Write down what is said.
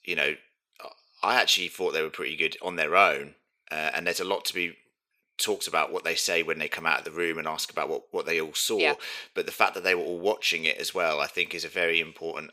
you know, I actually thought they were pretty good on their own. Uh, and there is a lot to be talked about what they say when they come out of the room and ask about what what they all saw. Yeah. But the fact that they were all watching it as well, I think, is a very important